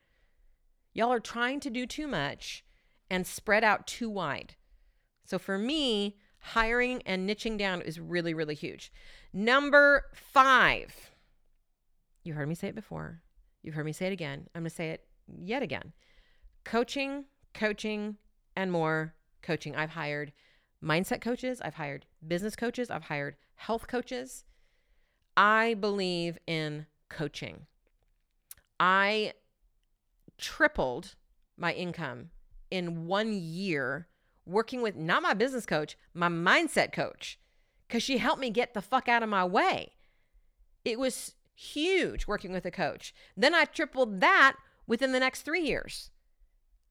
Y'all are trying to do too much and spread out too wide. So for me, hiring and niching down is really, really huge. Number five. You heard me say it before. You've heard me say it again. I'm gonna say it yet again. Coaching, coaching, and more. Coaching. I've hired mindset coaches. I've hired business coaches. I've hired health coaches. I believe in coaching. I tripled my income in one year working with not my business coach, my mindset coach, because she helped me get the fuck out of my way. It was huge working with a coach. Then I tripled that within the next three years.